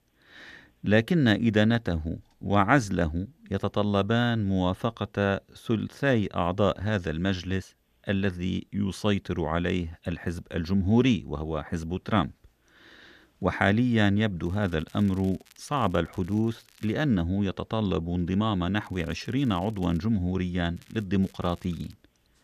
لكن ادانته وعزله يتطلبان موافقه ثلثي اعضاء هذا المجلس الذي يسيطر عليه الحزب الجمهوري وهو حزب ترامب وحاليا يبدو هذا الامر صعب الحدوث لانه يتطلب انضمام نحو عشرين عضوا جمهوريا للديمقراطيين